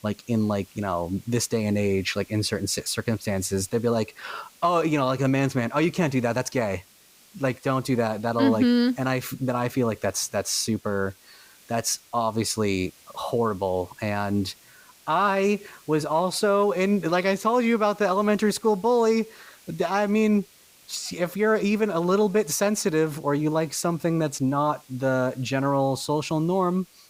like in like, you know, this day and age like in certain circumstances, they'd be like, "Oh, you know, like a man's man. Oh, you can't do that. That's gay." Like, don't do that. That'll mm-hmm. like and I that I feel like that's that's super that's obviously horrible and i was also in like i told you about the elementary school bully i mean if you're even a little bit sensitive or you like something that's not the general social norm